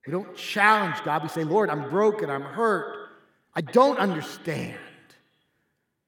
We don't challenge God. We say, Lord, I'm broken. I'm hurt. I don't understand.